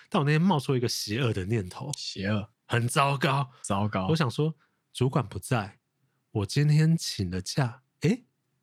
但我那天冒出一个邪恶的念头，邪恶，很糟糕，糟糕。我想说，主管不在，我今天请了假，哎